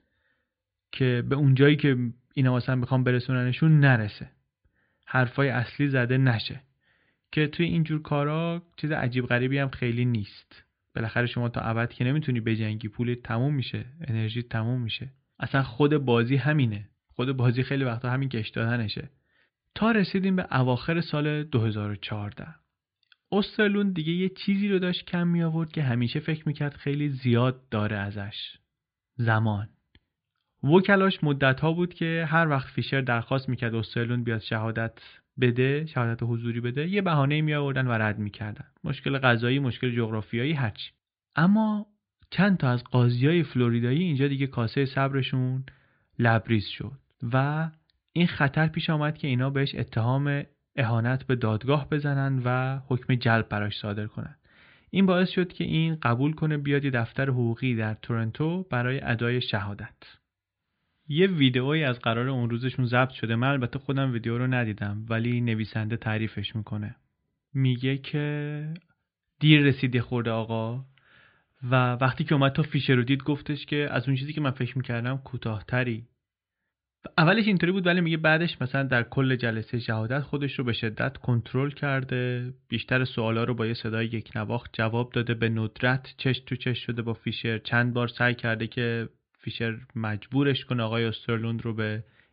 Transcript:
که به اون جایی که اینا مثلا میخوان برسوننشون نرسه حرفای اصلی زده نشه که توی این جور کارا چیز عجیب غریبی هم خیلی نیست بالاخره شما تا ابد که نمیتونی بجنگی پول تموم میشه انرژی تموم میشه اصلا خود بازی همینه خود بازی خیلی وقتا همین کش دادنشه تا رسیدیم به اواخر سال 2014 اوسترلون دیگه یه چیزی رو داشت کم می آورد که همیشه فکر می خیلی زیاد داره ازش زمان وکلاش مدت ها بود که هر وقت فیشر درخواست میکرد کرد بیاد شهادت بده شهادت حضوری بده یه بهانه می آوردن و رد میکردن مشکل غذایی مشکل جغرافیایی هرچی اما چند تا از قاضی های فلوریدایی اینجا دیگه کاسه صبرشون لبریز شد و این خطر پیش آمد که اینا بهش اتهام اهانت به دادگاه بزنن و حکم جلب براش صادر کنن این باعث شد که این قبول کنه بیاد یه دفتر حقوقی در تورنتو برای ادای شهادت یه ویدئوی از قرار اون روزشون ضبط شده من البته خودم ویدیو رو ندیدم ولی نویسنده تعریفش میکنه میگه که دیر رسید خورده آقا و وقتی که اومد تا فیشر رو دید گفتش که از اون چیزی که من فکر میکردم کوتاهتری اولش اینطوری بود ولی میگه بعدش مثلا در کل جلسه شهادت خودش رو به شدت کنترل کرده بیشتر سوالا رو با یه صدای یک نواخت جواب داده به ندرت چش تو چش شده با فیشر چند بار سعی کرده که فیشر مجبورش کنه آقای استرلوند رو به